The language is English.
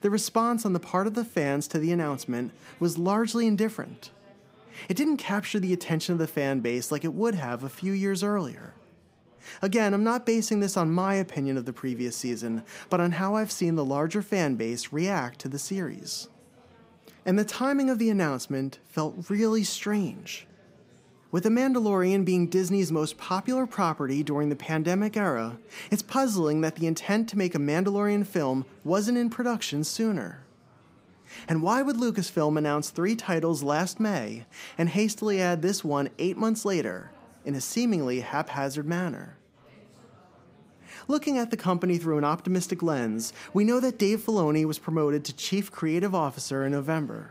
the response on the part of the fans to the announcement was largely indifferent. It didn't capture the attention of the fan base like it would have a few years earlier. Again, I'm not basing this on my opinion of the previous season, but on how I've seen the larger fan base react to the series. And the timing of the announcement felt really strange. With The Mandalorian being Disney's most popular property during the pandemic era, it's puzzling that the intent to make a Mandalorian film wasn't in production sooner. And why would Lucasfilm announce three titles last May and hastily add this one eight months later in a seemingly haphazard manner? Looking at the company through an optimistic lens, we know that Dave Filoni was promoted to Chief Creative Officer in November.